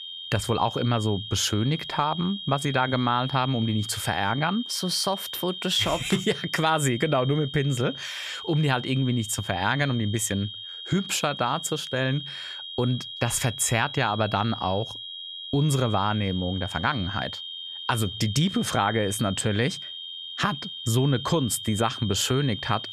das wohl auch immer so beschönigt haben, was sie da gemalt haben, um die nicht zu verärgern, so soft Photoshop, ja quasi genau nur mit Pinsel, um die halt irgendwie nicht zu verärgern, um die ein bisschen hübscher darzustellen. Und das verzerrt ja aber dann auch unsere Wahrnehmung der Vergangenheit. Also die tiefe Frage ist natürlich: Hat so eine Kunst, die Sachen beschönigt, hat